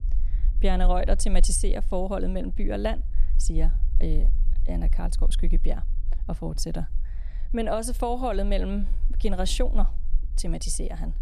Bjarne Reuter tematiserer forholdet mellem by og land, siger Anna Karlsgaard Skyggebjerg og fortsætter. Men også forholdet mellem generationer tematiserer han.